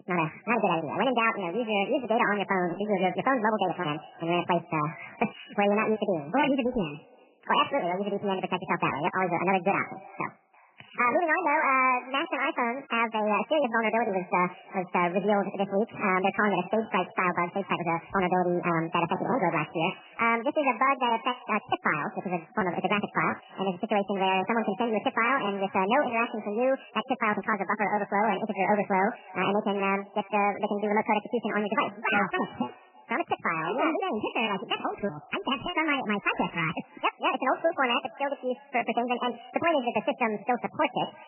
not a not a good idea when in doubt you know use your use the data on your phone use your your, your phone's mobile data plan when you're in a place uh, where you're not used to being or use a VPN or oh, absolutely or use a VPN to protect yourself that way yep always a, another good option so uh, moving on though uh, Macs and iPhones have a, a serious vulnerability with uh was uh, revealed this week um, they're calling it a stage fright style bug stage fright was a vulnerability um, that affected android last year um, this is a bug that affects uh, tiff files which is a form of it's a graphics file and there's a situation where someone can send you a tiff file and with uh, no interaction from you that tiff file can cause a buffer overflow or an integer overflow uh, and they can um, get, uh, they can do remote code execution on your device. Wow! So, from a TIFF, from a TIFF file. That's yeah, insane. These... TIFFs are like that's old school. I used to have TIFFs on my my SciQuest drive. yep. Yeah. It's an old school format, but still gets used for, for things. And and the point is that the system still supports it,